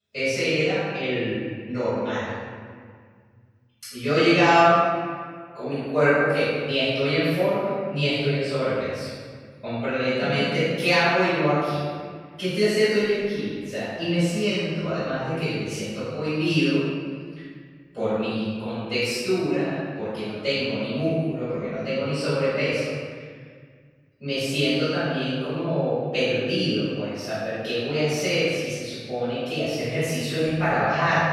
Ese era el normal. Y yo llegaba con mi cuerpo que ni estoy en forma ni estoy en sobrepeso. Completamente. Uh-huh. ¿Qué hago yo aquí? ¿Qué estoy haciendo yo aquí? O sea, y me siento, además de que me siento cohibido por mi contextura, porque no tengo ni músculo, porque no tengo ni sobrepeso. Me siento también como perdido, pues saber qué voy a hacer si se supone que hacer ejercicio es para bajar